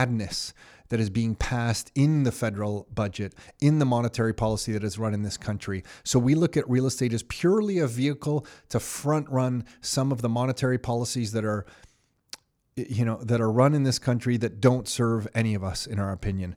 that is being passed in the federal budget, in the monetary policy that is run in this country. So we look at real estate as purely a vehicle to front run some of the monetary policies that are. You know, that are run in this country that don't serve any of us, in our opinion.